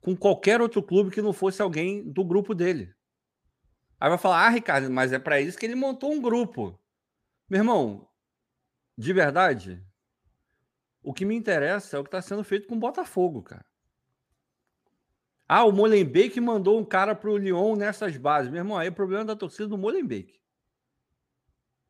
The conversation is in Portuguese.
com qualquer outro clube que não fosse alguém do grupo dele. Aí vai falar: ah, Ricardo, mas é para isso que ele montou um grupo. Meu irmão, de verdade, o que me interessa é o que está sendo feito com o Botafogo, cara. Ah, o Molenbeek mandou um cara pro Lyon nessas bases. Meu irmão, aí é o problema da torcida do Molenbeek.